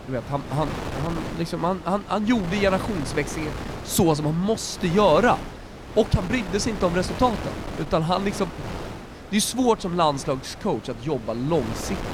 Du vet, han, han, han, liksom, han, han, han gjorde generationsväxlingen så som han måste göra. Och han brydde sig inte om resultaten. Utan han liksom, det är ju svårt som landslagscoach att jobba